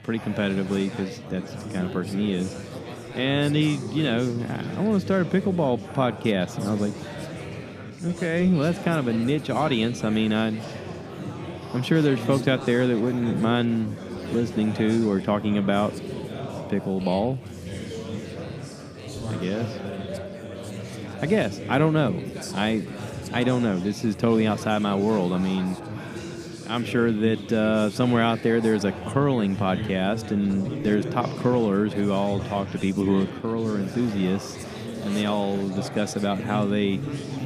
pretty competitively cuz that's the kind of person he is. And he, you know, I want to start a pickleball podcast and I was like, okay, well that's kind of a niche audience. I mean, I I'm sure there's folks out there that wouldn't mind Listening to or talking about pickleball. I guess. I guess. I don't know. I. I don't know. This is totally outside my world. I mean, I'm sure that uh, somewhere out there there is a curling podcast and there's top curlers who all talk to people who are curler enthusiasts and they all discuss about how they